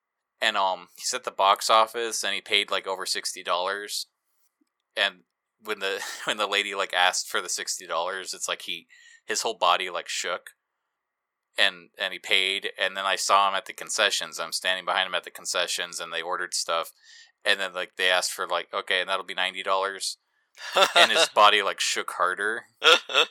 and um, he's at the box office and he paid like over $60 and when the when the lady like asked for the 60 dollars it's like he his whole body like shook and and he paid and then i saw him at the concessions i'm standing behind him at the concessions and they ordered stuff and then like they asked for like okay and that'll be 90 dollars and his body like shook harder